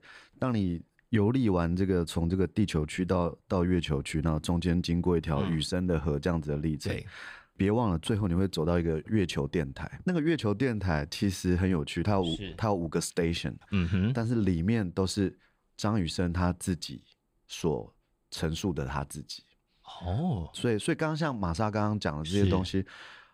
，当你游历完这个从这个地球区到到月球区，那個、中间经过一条、嗯、雨生的河这样子的历程。别忘了，最后你会走到一个月球电台。那个月球电台其实很有趣，它有五它有五个 station。嗯哼，但是里面都是张雨生他自己所陈述的他自己。哦，所以所以刚刚像玛莎刚刚讲的这些东西